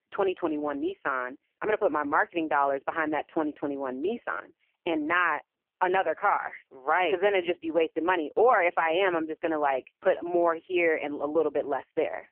Nissan, I'm gonna put my marketing dollars behind that 2021 Nissan and not another car. Right. Cause then it'd just be wasted money. Or if I am, I'm just gonna like put more here and a little bit less there.